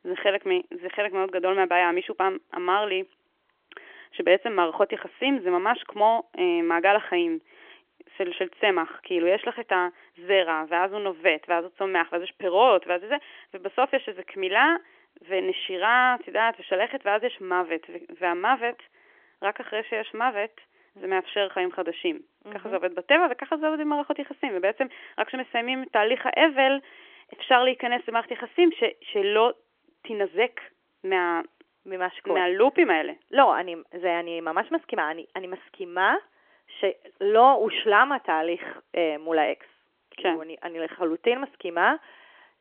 זה חלק, מ- זה חלק מאוד גדול מהבעיה. מישהו פעם אמר לי, שבעצם מערכות יחסים זה ממש כמו אה, מעגל החיים של, של צמח. כאילו, יש לך את הזרע, ואז הוא נובט, ואז הוא צומח, ואז יש פירות, ואז זה זה, ובסוף יש איזו קמילה, ונשירה, את יודעת, ושלכת, ואז יש מוות. ו- והמוות, רק אחרי שיש מוות, זה מאפשר חיים חדשים. Mm-hmm. ככה זה עובד בטבע, וככה זה עובד מערכות יחסים. ובעצם, רק כשמסיימים תהליך האבל, אפשר להיכנס במערכת יחסים, ש- שלא תינזק מה... ממה שקורה. מהלופים האלה. לא, אני, זה, אני ממש מסכימה. אני, אני מסכימה שלא הושלם התהליך אה, מול האקס. כן. כאילו אני, אני לחלוטין מסכימה,